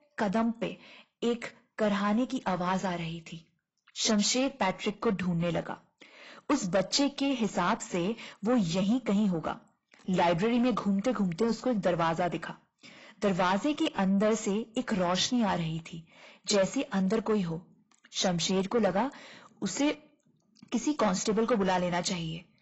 कदम पे एक करहाने की आवाज़ आ रही थी शमशेर पैट्रिक को ढूंढने लगा उस बच्चे के हिसाब से वो यहीं कहीं होगा लाइब्रेरी में घूमते घूमते उसको एक दरवाज़ा दिखा दरवाजे के अंदर से एक रोशनी आ रही थी जैसे अंदर कोई हो शमशेर को लगा उसे किसी कांस्टेबल को बुला लेना चाहिए